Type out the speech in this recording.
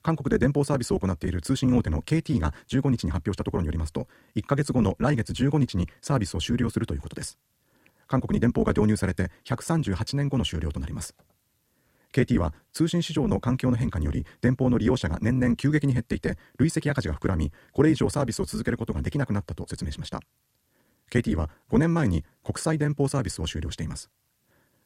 韓国で電報サービスを行っている通信大手の KT が、十五日に発表したところによりますと。一ヶ月後の来月十五日にサービスを終了するということです。韓国に電報が導入されて百三十八年後の終了となります。KT は通信市場の環境の変化により電報の利用者が年々急激に減っていて累積赤字が膨らみこれ以上サービスを続けることができなくなったと説明しました。KT は五年前に。国際電報サービスを終了しています